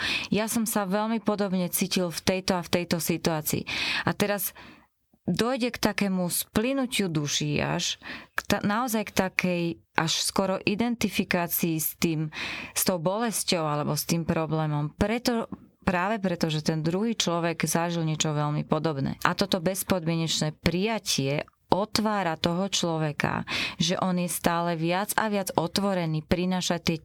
ja som sa veľmi podobne cítil v tejto a v tejto situácii. A teraz dojde k takému splinutiu duší až, k ta, naozaj k takej až skoro identifikácii s tým, s tou bolesťou alebo s tým problémom. Preto, práve preto, že ten druhý človek zažil niečo veľmi podobné. A toto bezpodmienečné prijatie otvára toho človeka, že on je stále viac a viac otvorený prinášať tie